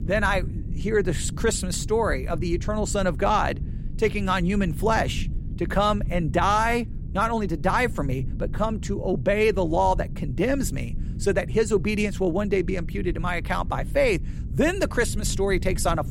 then I hear this Christmas story of the eternal Son of God taking on human flesh to come and die. Not only to die for me, but come to obey the law that condemns me so that his obedience will one day be imputed to my account by faith, then the Christmas story takes on a